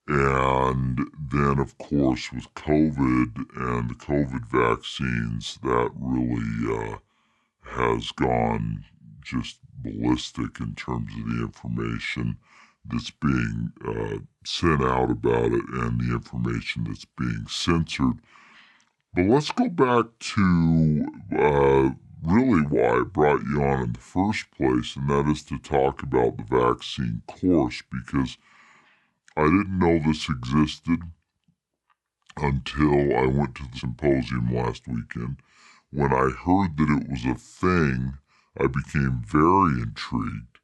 And then, of course, with COVID and the COVID vaccines, that really uh, has gone just ballistic in terms of the information that's being uh, sent out about it and the information that's being censored. But let's go back to uh, really why I brought you on in the first place, and that is to talk about the vaccine course, because I didn't know this existed. Until I went to the symposium last weekend. When I heard that it was a thing, I became very intrigued